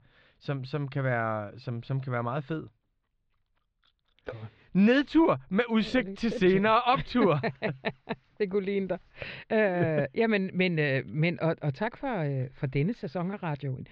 som, som, kan, være, som, som kan være meget fed. Nedtur med udsigt ja, til senere optur. det kunne ligne dig. Uh, ja, men, men, uh, men, og, og tak for uh, for denne sæson af Radio